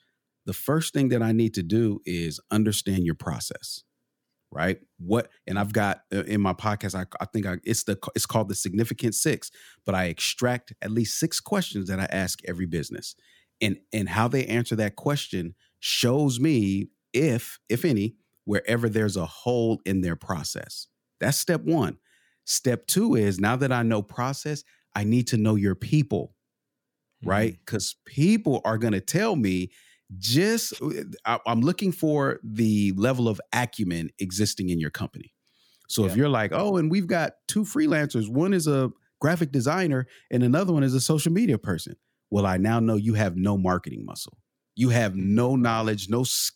the first thing that i need to do is understand your process right what and i've got in my podcast i, I think I, it's the it's called the significant six but i extract at least six questions that i ask every business and and how they answer that question shows me if if any wherever there's a hole in their process that's step one step two is now that i know process i need to know your people mm-hmm. right because people are going to tell me just, I'm looking for the level of acumen existing in your company. So yeah. if you're like, oh, and we've got two freelancers, one is a graphic designer and another one is a social media person. Well, I now know you have no marketing muscle. You have mm-hmm. no knowledge, no